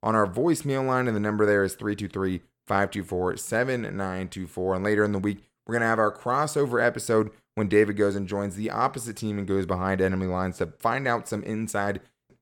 on our voicemail line, and the number there is 323 524 7924. And later in the week, we're going to have our crossover episode when David goes and joins the opposite team and goes behind enemy lines to find out some inside